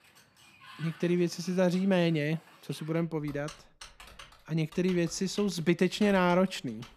některé věci se daří méně, co si budeme povídat. A některé věci jsou zbytečně náročné,